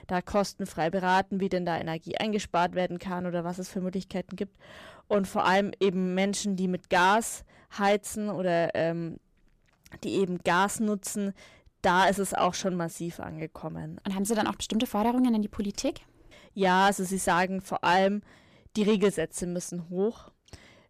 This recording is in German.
da kostenfrei beraten, wie denn da Energie eingespart werden kann oder was es für Möglichkeiten gibt. Und vor allem eben Menschen, die mit Gas heizen oder ähm, die eben Gas nutzen, da ist es auch schon massiv angekommen. Und haben Sie dann auch bestimmte Forderungen an die Politik? Ja, also Sie sagen vor allem, die Regelsätze müssen hoch